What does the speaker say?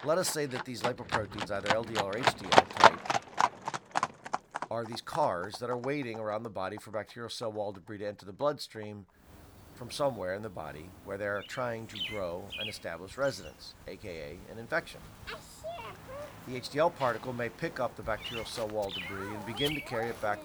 Let us say that these lipoproteins, either LDL or HDL type, are these cars that are waiting around the body for bacterial cell wall debris to enter the bloodstream from somewhere in the body where they're trying to grow and establish residence, aka an infection. The HDL particle may pick up the bacterial cell wall debris and begin to carry it back